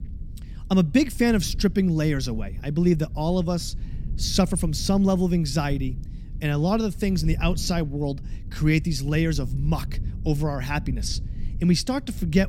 I'm a big fan of stripping layers away. I believe that all of us suffer from some level of anxiety. And a lot of the things in the outside world create these layers of muck over our happiness, and we start to forget